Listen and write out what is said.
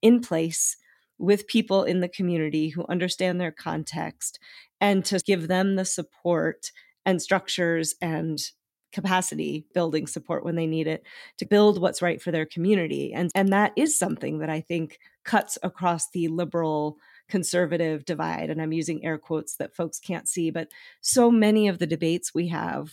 in place with people in the community who understand their context and to give them the support and structures and capacity building support when they need it to build what's right for their community. And, and that is something that I think cuts across the liberal. Conservative divide, and I'm using air quotes that folks can't see, but so many of the debates we have